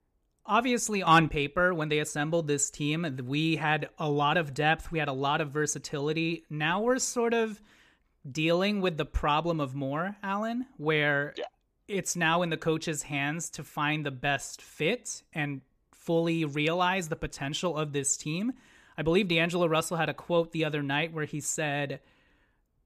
obviously on paper when they assembled this team we had a lot of depth we had a lot of versatility now we're sort of dealing with the problem of more alan where yeah. it's now in the coach's hands to find the best fit and Fully realize the potential of this team. I believe D'Angelo Russell had a quote the other night where he said,